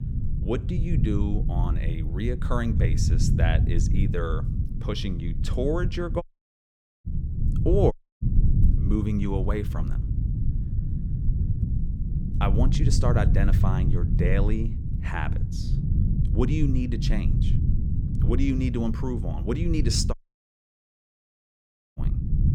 What do you do on a reoccurring basis that is either pushing you towards your goals or moving you away from them? I want you to start identifying your daily habits. What do you need to change? What do you need to improve on? What do you need to start doing?